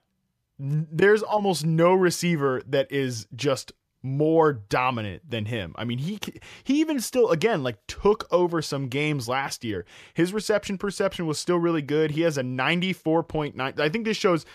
n- there's almost no receiver that is just more dominant than him. I mean, he he even still again like took over some games last year. His reception perception was still really good. He has a ninety four point nine. I think this shows